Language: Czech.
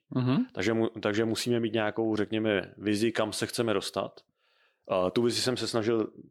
Mm-hmm. Takže, takže musíme mít nějakou, řekněme, vizi, kam se chceme dostat. Tu vizi jsem se snažil